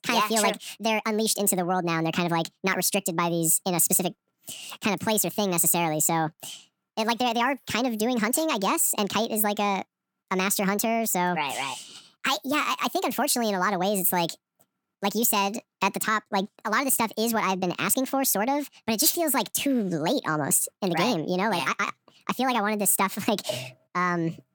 kind yeah, of feel true. like they're unleashed into the world now and they're kind of like not restricted by these in a specific kind of place or thing necessarily so it like they they are kind of doing hunting i guess and kite is like a a master hunter so right right i yeah i i think unfortunately in a lot of ways it's like like you said at the top like a lot of this stuff is what I've been asking for sort of, but it just feels like too late almost in the right. game. You know, like yeah. I, I, I feel like I wanted this stuff like, um,